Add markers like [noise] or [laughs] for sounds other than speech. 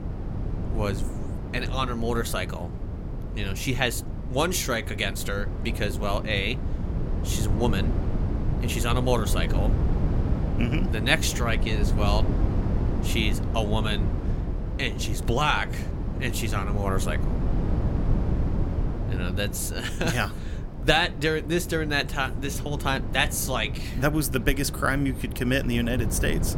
was an, on her Motorcycle. You know, she has one strike against her because well, a she's a woman and she's on a motorcycle. Mm-hmm. The next strike is well she's a woman and she's black and she's on a motorcycle you know that's uh, yeah [laughs] that during this during that time this whole time that's like that was the biggest crime you could commit in the united states